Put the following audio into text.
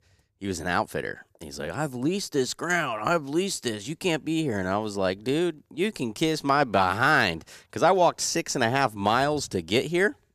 he was an outfitter. And he's like, "I've leased this ground. I've leased this. You can't be here." And I was like, "Dude, you can kiss my behind," because I walked six and a half miles to get here.